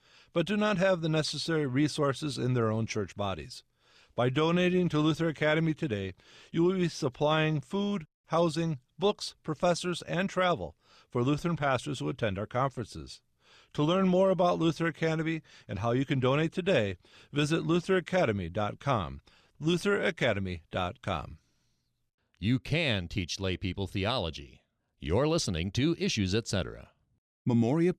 but do not have the necessary resources in their own church bodies. By donating to Luther Academy today, you will be supplying food, housing, books, professors, and travel for Lutheran pastors who attend our conferences. To learn more about Luther Academy and how you can donate today, visit lutheracademy.com. LutherAcademy.com. You can teach laypeople theology. You're listening to Issues, etc. Memoria